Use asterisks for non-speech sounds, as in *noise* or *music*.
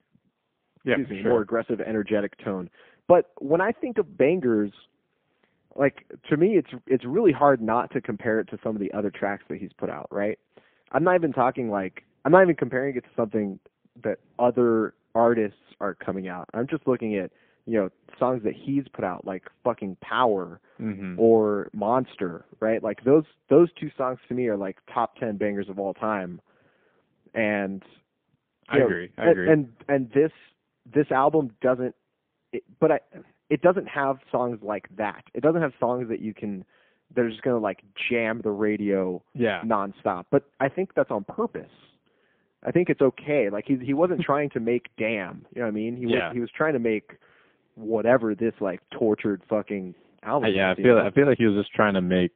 excuse yep, me sure. more aggressive energetic tone but when i think of bangers like to me it's it's really hard not to compare it to some of the other tracks that he's put out right i'm not even talking like i'm not even comparing it to something that other artists are coming out i'm just looking at you know, songs that he's put out, like fucking power mm-hmm. or monster, right? Like those those two songs to me are like top ten bangers of all time. And I know, agree, and, I agree. And and this this album doesn't, it, but I it doesn't have songs like that. It doesn't have songs that you can they're just gonna like jam the radio, yeah. nonstop. But I think that's on purpose. I think it's okay. Like he he wasn't *laughs* trying to make damn, you know what I mean? he, yeah. was, he was trying to make. Whatever this like tortured fucking album. Uh, yeah, is, I feel like, I feel like he was just trying to